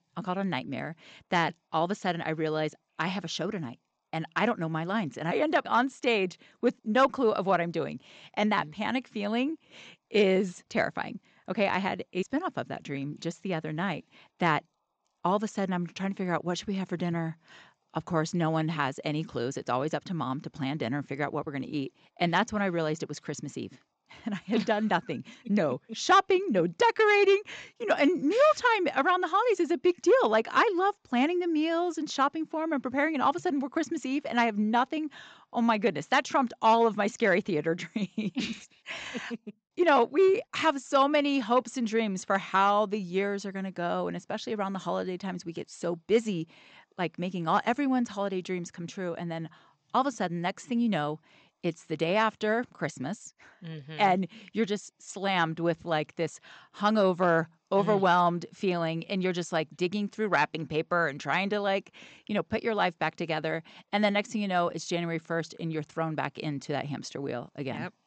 I'll call it a nightmare, that all of a sudden I realize I have a show tonight and I don't know my lines and I end up on stage with no clue of what I'm doing. And that hmm. panic feeling is terrifying. Okay, I had a spin-off of that dream just the other night that all of a sudden i'm trying to figure out what should we have for dinner of course no one has any clues it's always up to mom to plan dinner and figure out what we're going to eat and that's when i realized it was christmas eve and i had done nothing. No shopping, no decorating. You know, and mealtime around the holidays is a big deal. Like i love planning the meals and shopping for them and preparing and all of a sudden we're christmas eve and i have nothing. Oh my goodness. That trumped all of my scary theater dreams. you know, we have so many hopes and dreams for how the years are going to go and especially around the holiday times we get so busy like making all everyone's holiday dreams come true and then all of a sudden next thing you know, it's the day after Christmas. Mm-hmm. And you're just slammed with like this hungover, overwhelmed mm-hmm. feeling. And you're just like digging through wrapping paper and trying to like, you know, put your life back together. And then next thing you know, it's January first and you're thrown back into that hamster wheel again. Yep.